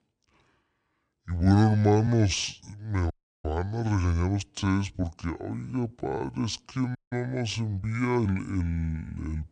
Y bueno, hermanos, me van a regañar ustedes porque, oiga, padre, es que no nos envía el, el, el